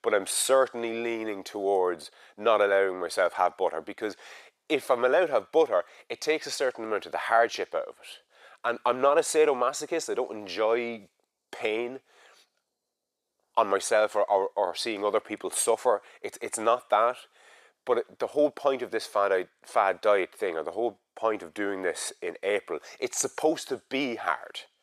but i'm certainly leaning towards not allowing myself have butter because if i'm allowed to have butter it takes a certain amount of the hardship out of it and i'm not a sadomasochist i don't enjoy pain on myself or, or, or seeing other people suffer it's, it's not that but it, the whole point of this fad, fad diet thing or the whole point of doing this in april it's supposed to be hard